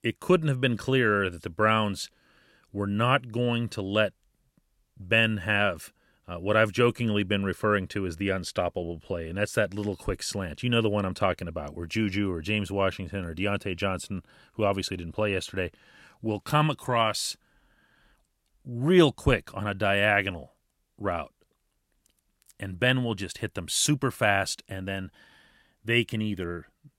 it couldn't have been clearer that the Browns were not going to let Ben have uh, what I've jokingly been referring to as the unstoppable play. And that's that little quick slant. You know the one I'm talking about, where Juju or James Washington or Deontay Johnson, who obviously didn't play yesterday, will come across real quick on a diagonal route. And Ben will just hit them super fast. And then they can either